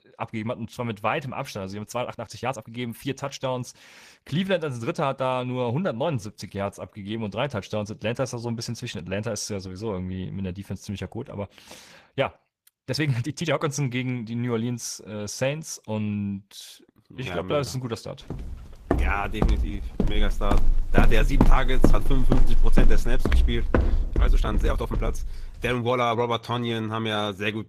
abgegeben hat, und zwar mit weitem Abstand. Also, sie haben 288 Yards abgegeben, vier Touchdowns. Cleveland als Dritter hat da nur 179 Yards abgegeben und drei Touchdowns. Atlanta ist da so ein bisschen zwischen. Atlanta ist ja sowieso irgendwie mit der Defense ziemlich gut, aber, ja. Deswegen die TJ Hawkinson gegen die New Orleans äh, Saints und ich glaube, ja, da ist ein guter Start. Ja, definitiv. Mega Start. Da hat er sieben Targets, hat 55% der Snaps gespielt. Also stand sehr oft auf dem Platz. Darren Waller, Robert Tonyan haben ja sehr gut